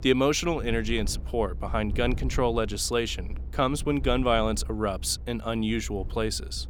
The emotional energy and support behind gun control legislation comes when gun violence erupts in unusual places,